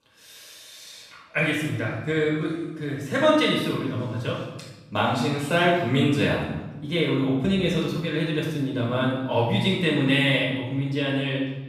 음. 알겠습니다. 그그세 번째 뉴스로 우리 넘어가죠. 망신쌀 국민제안. 이게 우리 오프닝에서도 소개를 해 드렸습니다만 어뷰징 때문에 뭐 국민제안을